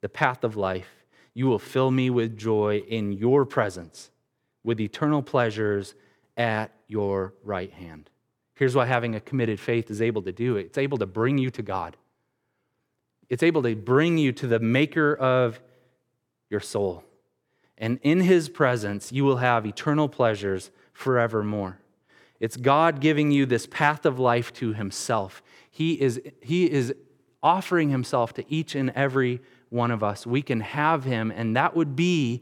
the path of life, you will fill me with joy in your presence, with eternal pleasures at your right hand. Here's what having a committed faith is able to do. It's able to bring you to God. It's able to bring you to the maker of your soul. And in his presence, you will have eternal pleasures forevermore. It's God giving you this path of life to himself. He is, he is offering himself to each and every one of us. We can have him, and that would be